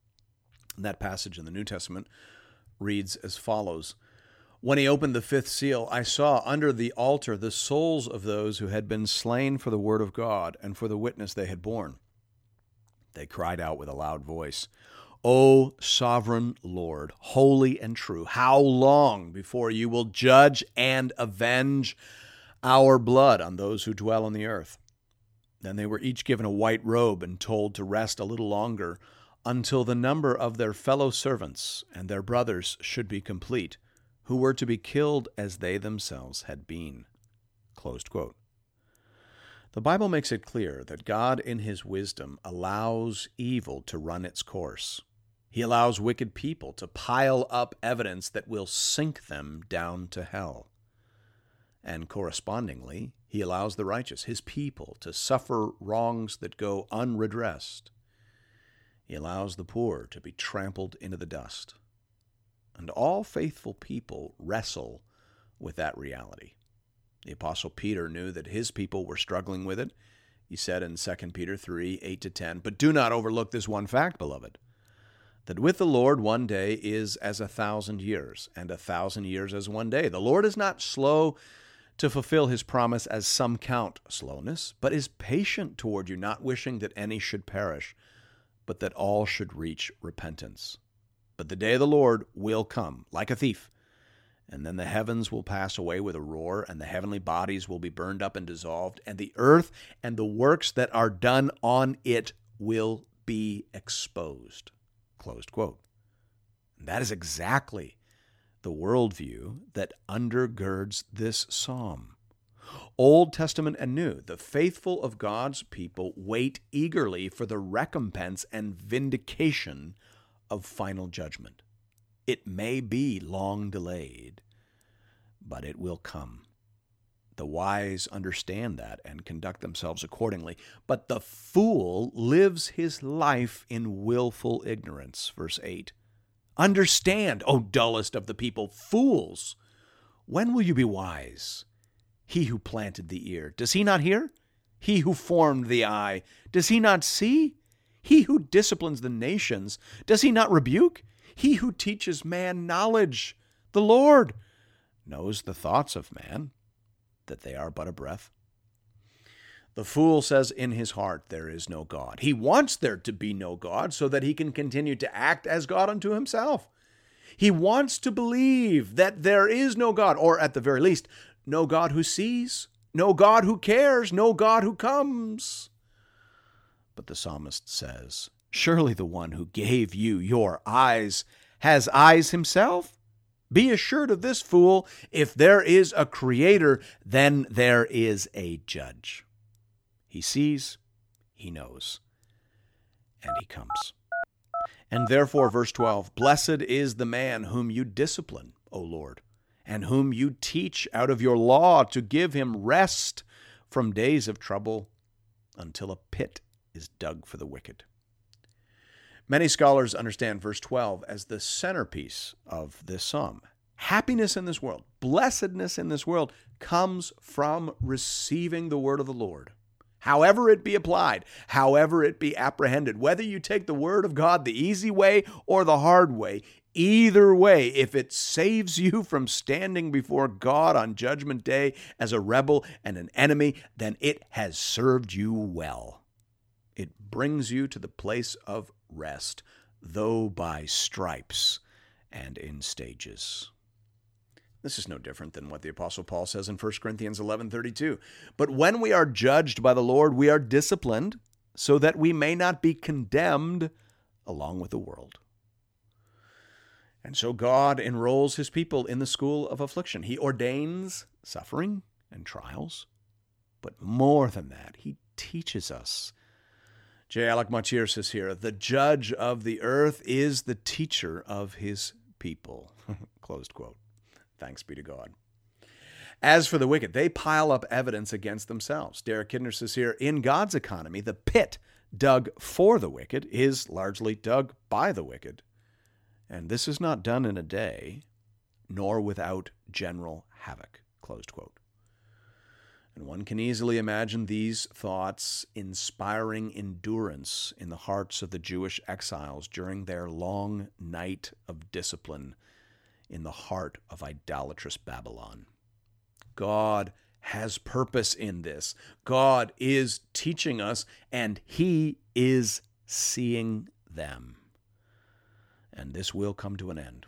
And that passage in the New Testament reads as follows When he opened the fifth seal, I saw under the altar the souls of those who had been slain for the word of God and for the witness they had borne. They cried out with a loud voice, O sovereign Lord, holy and true, how long before you will judge and avenge our blood on those who dwell on the earth? Then they were each given a white robe and told to rest a little longer. Until the number of their fellow servants and their brothers should be complete, who were to be killed as they themselves had been." Quote. The Bible makes it clear that God, in his wisdom, allows evil to run its course. He allows wicked people to pile up evidence that will sink them down to hell. And correspondingly, he allows the righteous, his people, to suffer wrongs that go unredressed he allows the poor to be trampled into the dust and all faithful people wrestle with that reality the apostle peter knew that his people were struggling with it he said in second peter three eight to ten. but do not overlook this one fact beloved that with the lord one day is as a thousand years and a thousand years as one day the lord is not slow to fulfil his promise as some count slowness but is patient toward you not wishing that any should perish. But that all should reach repentance. But the day of the Lord will come, like a thief, and then the heavens will pass away with a roar, and the heavenly bodies will be burned up and dissolved, and the earth and the works that are done on it will be exposed. Closed quote. And that is exactly the worldview that undergirds this psalm. Old Testament and New The faithful of God's people wait eagerly for the recompense and vindication of final judgment it may be long delayed but it will come the wise understand that and conduct themselves accordingly but the fool lives his life in willful ignorance verse 8 understand o oh dullest of the people fools when will you be wise he who planted the ear, does he not hear? He who formed the eye, does he not see? He who disciplines the nations, does he not rebuke? He who teaches man knowledge, the Lord knows the thoughts of man, that they are but a breath. The fool says in his heart, There is no God. He wants there to be no God so that he can continue to act as God unto himself. He wants to believe that there is no God, or at the very least, no God who sees, no God who cares, no God who comes. But the psalmist says, Surely the one who gave you your eyes has eyes himself? Be assured of this, fool. If there is a creator, then there is a judge. He sees, he knows, and he comes. And therefore, verse 12 Blessed is the man whom you discipline, O Lord. And whom you teach out of your law to give him rest from days of trouble until a pit is dug for the wicked. Many scholars understand verse 12 as the centerpiece of this psalm. Happiness in this world, blessedness in this world, comes from receiving the word of the Lord. However it be applied, however it be apprehended, whether you take the word of God the easy way or the hard way, Either way, if it saves you from standing before God on judgment day as a rebel and an enemy, then it has served you well. It brings you to the place of rest, though by stripes and in stages. This is no different than what the apostle Paul says in 1 Corinthians 11:32. But when we are judged by the Lord, we are disciplined so that we may not be condemned along with the world. And so God enrolls his people in the school of affliction. He ordains suffering and trials. But more than that, he teaches us. J. Alec Mottier says here, The judge of the earth is the teacher of his people. Closed quote. Thanks be to God. As for the wicked, they pile up evidence against themselves. Derek Kidner says here, In God's economy, the pit dug for the wicked is largely dug by the wicked. And this is not done in a day, nor without general havoc. And one can easily imagine these thoughts inspiring endurance in the hearts of the Jewish exiles during their long night of discipline in the heart of idolatrous Babylon. God has purpose in this. God is teaching us, and He is seeing them. And this will come to an end.